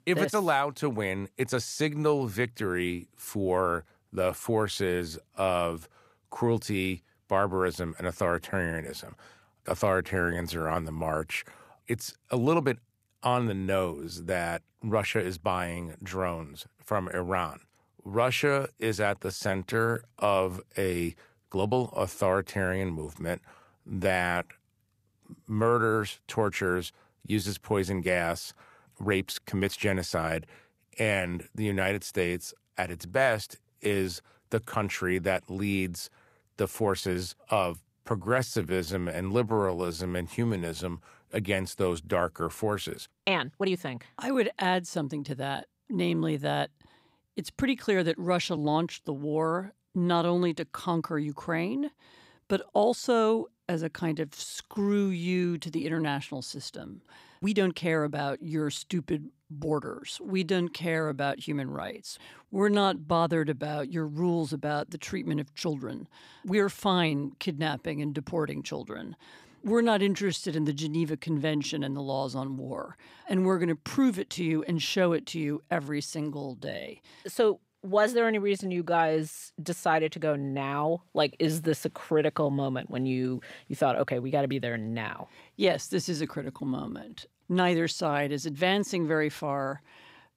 if this? it's allowed to win, it's a signal victory for the forces of cruelty, barbarism, and authoritarianism. Authoritarians are on the march. It's a little bit on the nose that Russia is buying drones from Iran. Russia is at the center of a global authoritarian movement that murders, tortures, uses poison gas, rapes, commits genocide. and the united states, at its best, is the country that leads the forces of progressivism and liberalism and humanism against those darker forces. anne, what do you think? i would add something to that, namely that it's pretty clear that russia launched the war not only to conquer ukraine, but also, as a kind of screw you to the international system. We don't care about your stupid borders. We don't care about human rights. We're not bothered about your rules about the treatment of children. We're fine kidnapping and deporting children. We're not interested in the Geneva Convention and the laws on war and we're going to prove it to you and show it to you every single day. So was there any reason you guys decided to go now? Like, is this a critical moment when you, you thought, okay, we got to be there now? Yes, this is a critical moment. Neither side is advancing very far.